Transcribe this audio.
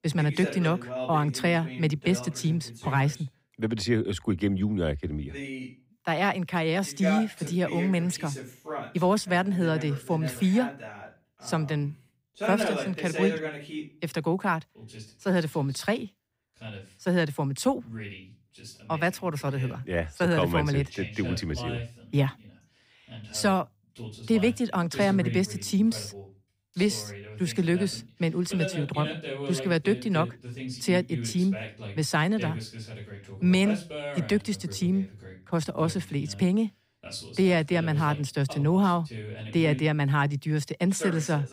man er dygtig nok, og entrere med de bedste teams på rejsen. Hvad betyder det at jeg skulle igennem juniorakademier? Der er en karriere stige for de her unge mennesker. I vores verden hedder det Formel 4, som den første sådan kategori efter go-kart. Så hedder det Formel 3, så hedder det Formel 2, og hvad tror du så, det hedder? Ja, yeah, så kommer det, det, det ultimative. Ja. Så det er vigtigt at entrere med de bedste teams, hvis du skal lykkes med en ultimativ drøm. Du skal være dygtig nok til, at et team vil signe dig. Men de dygtigste team koster også flest penge. Det er der, man har den største know-how. Det er der, man har de dyreste ansættelser,